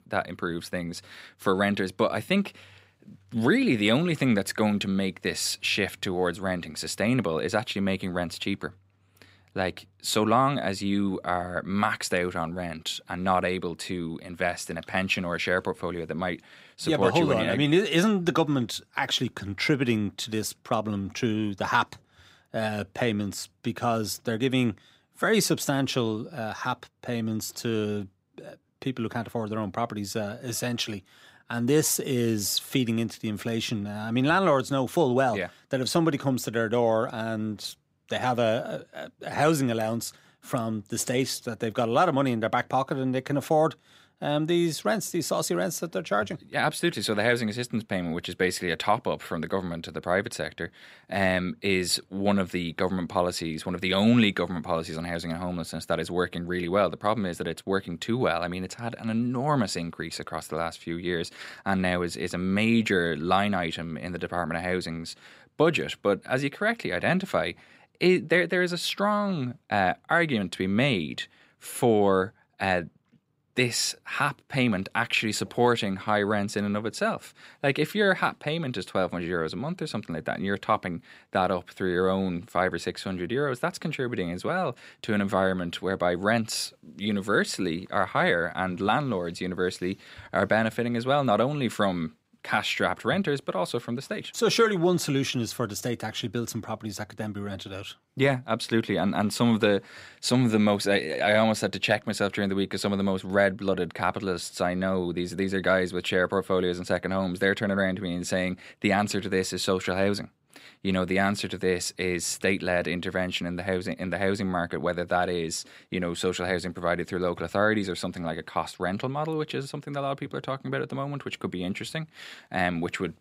that improves things for renters but i think really the only thing that's going to make this shift towards renting sustainable is actually making rents cheaper like so long as you are maxed out on rent and not able to invest in a pension or a share portfolio that might support yeah, but hold you, on. you know, I mean isn't the government actually contributing to this problem through the hap uh, payments because they're giving very substantial uh, hap payments to people who can't afford their own properties uh, essentially and this is feeding into the inflation I mean landlords know full well yeah. that if somebody comes to their door and they have a, a, a housing allowance from the states that they've got a lot of money in their back pocket and they can afford um, these rents, these saucy rents that they're charging. Yeah, absolutely. So the housing assistance payment, which is basically a top up from the government to the private sector, um, is one of the government policies, one of the only government policies on housing and homelessness that is working really well. The problem is that it's working too well. I mean, it's had an enormous increase across the last few years, and now is, is a major line item in the Department of Housing's budget. But as you correctly identify. It, there, there is a strong uh, argument to be made for uh, this hap payment actually supporting high rents in and of itself. Like, if your hap payment is twelve hundred euros a month or something like that, and you're topping that up through your own five or six hundred euros, that's contributing as well to an environment whereby rents universally are higher and landlords universally are benefiting as well, not only from. Cash-strapped renters, but also from the state. So surely, one solution is for the state to actually build some properties that could then be rented out. Yeah, absolutely. And and some of the some of the most I, I almost had to check myself during the week because some of the most red-blooded capitalists I know these these are guys with share portfolios and second homes. They're turning around to me and saying the answer to this is social housing. You know the answer to this is state-led intervention in the housing in the housing market, whether that is you know social housing provided through local authorities or something like a cost rental model, which is something that a lot of people are talking about at the moment, which could be interesting, um, which would